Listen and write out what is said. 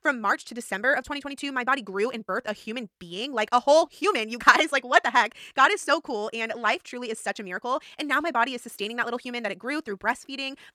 From March to December of 2022, my body grew and birthed a human. Being like a whole human, you guys. Like what the heck? God is so cool, and life truly is such a miracle. And now my body is sustaining that little human that it grew through breastfeeding.